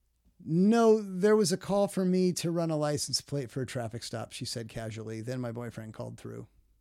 No, there was a call for me to run a license plate for a traffic stop, she said casually. Then my boyfriend called through.